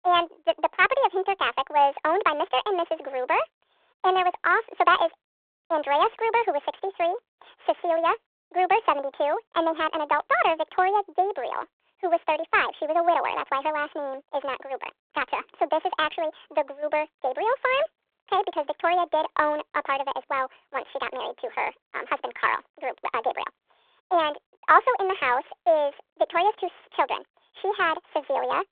And the, the property of Hintercafic was owned by Mr. and Mrs. Gruber. And there was also, so that is Andreas Gruber, who was 63, Cecilia Gruber, 72. And they had an adult daughter, Victoria Gabriel, who was 35. She was a widower. That's why her last name is not Gruber. Gotcha. So this is actually the Gruber Gabriel farm. Okay, because Victoria did own a part of it as well once she got married to her um, husband, Carl Group uh, Gabriel. And also in the house is Victoria's two children. She had Cecilia,